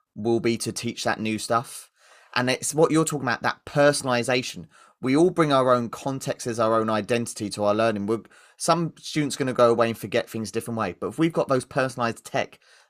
will be to teach that new stuff and it's what you're talking about that personalization we all bring our own context as our own identity to our learning We're, some students going to go away and forget things a different way but if we've got those personalized tech